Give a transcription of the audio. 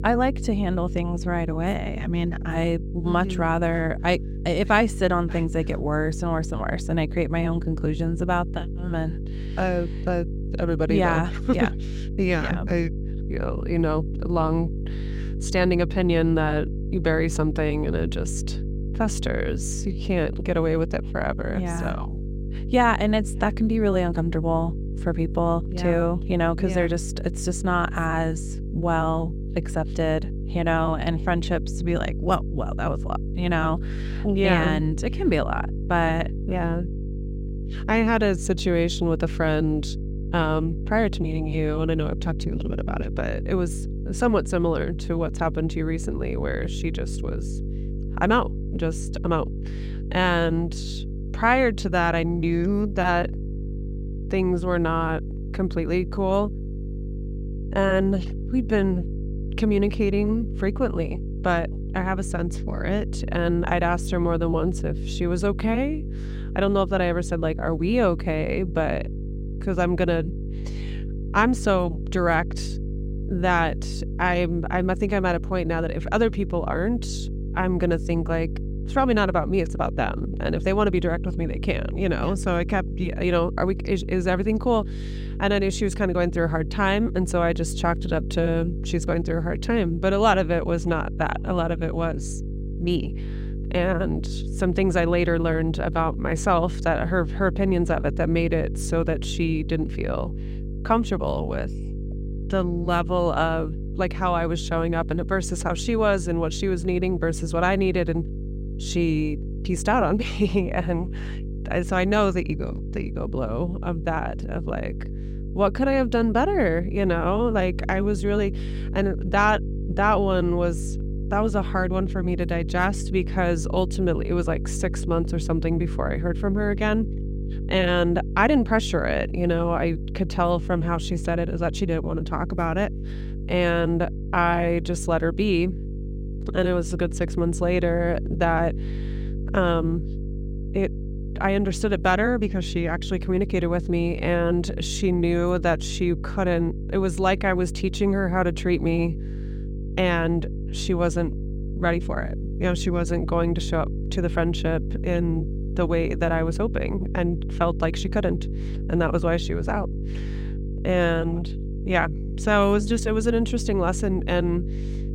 I like to handle things right away. I mean, I mm-hmm. much rather I if I sit on things, they get worse and worse and worse, and I create my own conclusions about them. And uh, uh, everybody, yeah, does. yeah, yeah, I feel, you know, you know, long-standing opinion that you bury something and it just festers. You can't get away with it forever. Yeah, so. yeah, and it's that can be really uncomfortable for people yeah. too. You know, because yeah. they're just it's just not as well accepted, you know, and friendships to be like, well, well, that was a lot, you know. yeah And it can be a lot. But yeah. I had a situation with a friend um prior to meeting you. And I know I've talked to you a little bit about it, but it was somewhat similar to what's happened to you recently where she just was, I'm out. Just I'm out. And prior to that I knew that things were not completely cool. And we'd been communicating frequently but I have a sense for it and I'd asked her more than once if she was okay I don't know if that I ever said like are we okay but because I'm gonna I'm so direct that I'm, I'm I think I'm at a point now that if other people aren't I'm gonna think like, it's probably not about me it's about them and if they want to be direct with me they can you know so i kept you know are we is, is everything cool and i knew she was kind of going through a hard time and so i just chalked it up to she's going through a hard time but a lot of it was not that a lot of it was me and some things i later learned about myself that her, her opinions of it that made it so that she didn't feel comfortable with the level of like how i was showing up and it versus how she was and what she was needing versus what i needed and she peaced out on me. And I, so I know the ego, the ego blow of that of like, what could I have done better? You know, like I was really, and that, that one was, that was a hard one for me to digest because ultimately it was like six months or something before I heard from her again. And I didn't pressure it. You know, I could tell from how she said it is that she didn't want to talk about it. And I just let her be and it was a good 6 months later that um it i understood it better because she actually communicated with me and she knew that she couldn't it was like i was teaching her how to treat me and she wasn't ready for it you know she wasn't going to show up to the friendship in the way that i was hoping and felt like she couldn't and that was why she was out and yeah so it was just it was an interesting lesson and